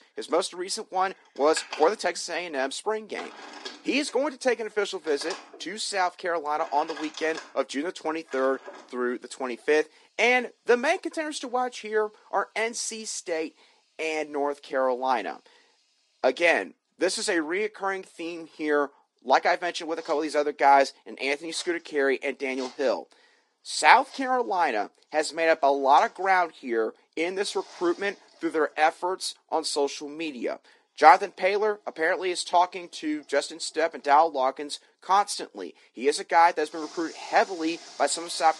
his most recent one was for the Texas A&M spring game. He is going to take an official visit to South Carolina on the weekend of June the twenty-third through the twenty-fifth, and the main contenders to watch here are NC State and north carolina again this is a recurring theme here like i've mentioned with a couple of these other guys and anthony scooter carey and daniel hill south carolina has made up a lot of ground here in this recruitment through their efforts on social media Jonathan Paylor apparently is talking to Justin Stepp and Dow Loggins constantly. He is a guy that has been recruited heavily by some of South